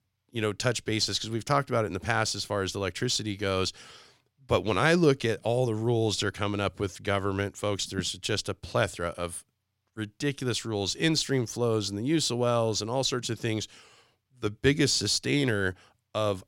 you know, touch basis because we've talked about it in the past as far as the electricity goes. But when I look at all the rules they're coming up with government folks, there's just a plethora of ridiculous rules in stream flows and the use of wells and all sorts of things. The biggest sustainer of